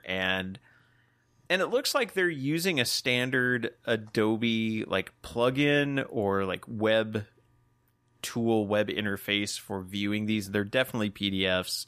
and and it looks like they're using a standard adobe like plugin or like web tool web interface for viewing these they're definitely pdfs